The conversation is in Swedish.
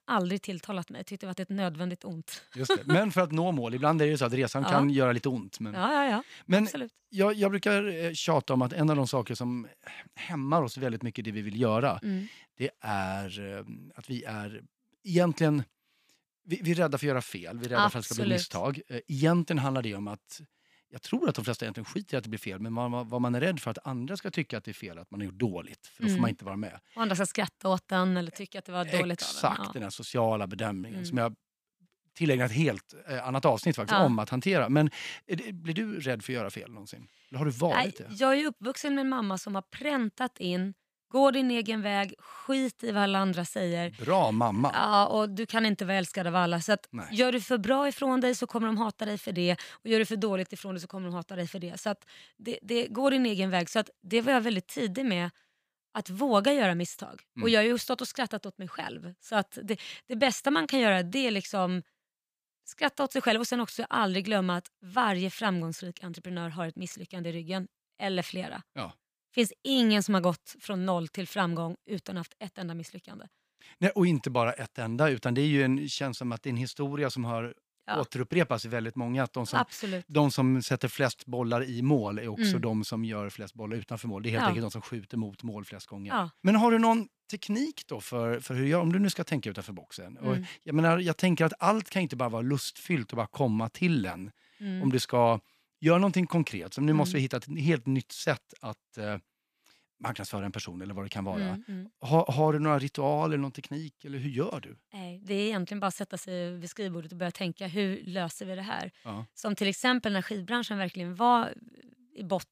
aldrig tilltalat mig, tyckte att det var ett nödvändigt ont. Just det. Men för att nå mål, ibland är det ju så att resan ja. kan göra lite ont. Men, ja, ja, ja. men jag, jag brukar tjata om att en av de saker som hämmar oss väldigt mycket i det vi vill göra, mm. det är eh, att vi är, egentligen, vi, vi är rädda för att göra fel, Vi är rädda Absolut. för att det ska bli misstag. Egentligen handlar det om att jag tror att de flesta egentligen skiter i att det blir fel, men vad man, man är rädd för att andra ska tycka att det är fel att man är gjort dåligt. För då mm. får man inte vara med. Och Andra ska skratta åt den eller tycka att det var Exakt dåligt. Exakt, den, den. Ja. den här sociala bedömningen mm. som jag tillägnat ett helt annat avsnitt faktiskt ja. om att hantera. Men det, blir du rädd för att göra fel någonsin? Eller har du varit jag, det? jag är uppvuxen med en mamma som har präntat in Gå din egen väg, skit i vad alla andra säger. Bra mamma! Ja, och Du kan inte vara älskad av alla. Så att gör du för bra ifrån dig så kommer de hata dig för det. Och Gör du för dåligt ifrån dig så kommer de hata dig för det. Så att det, det går din egen väg. Så att Det var jag väldigt tidig med. Att våga göra misstag. Mm. Och Jag har ju stått och skrattat åt mig själv. Så att det, det bästa man kan göra det är liksom skratta åt sig själv och sen också aldrig glömma att varje framgångsrik entreprenör har ett misslyckande i ryggen. Eller flera. Ja. Det finns ingen som har gått från noll till framgång utan haft ett enda misslyckande. Nej, och inte bara ett enda, utan det är ju en, det känns som att det är en historia som har ja. återupprepats i väldigt många. Att de som, de som sätter flest bollar i mål är också mm. de som gör flest bollar utanför mål. Det är helt ja. enkelt de som skjuter mot mål flest gånger. Ja. Men har du någon teknik då för, för hur jag, om du nu ska tänka utanför boxen. Mm. Och, jag, menar, jag tänker att allt kan inte bara vara lustfyllt och bara komma till en. Mm. Gör någonting konkret, Så nu mm. måste vi hitta ett helt nytt sätt att eh, marknadsföra en person eller vad det kan vara. Mm, mm. Ha, har du några ritualer, någon teknik eller hur gör du? Nej, Det är egentligen bara att sätta sig vid skrivbordet och börja tänka, hur löser vi det här? Ja. Som till exempel när skivbranschen verkligen var i